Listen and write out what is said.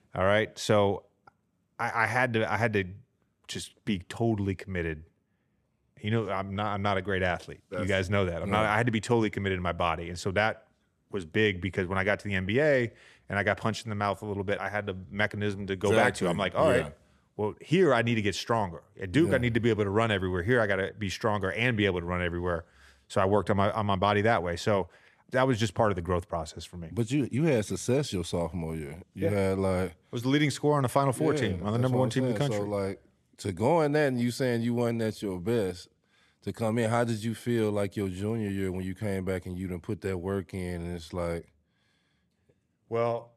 All right. So I had to I had to just be totally committed. You know, I'm not I'm not a great athlete. That's, you guys know that. i no. I had to be totally committed to my body. And so that was big because when I got to the NBA and I got punched in the mouth a little bit, I had the mechanism to go exactly. back to. I'm like, all right, yeah. well, here I need to get stronger. At Duke, yeah. I need to be able to run everywhere. Here I gotta be stronger and be able to run everywhere. So I worked on my on my body that way. So that was just part of the growth process for me. But you, you had success your sophomore year. You yeah. had, like it was the leading score on the Final Four yeah, team on well, the number one saying. team in the country. So like to go in that and you saying you weren't at your best to come in. How did you feel like your junior year when you came back and you didn't put that work in? And it's like, well,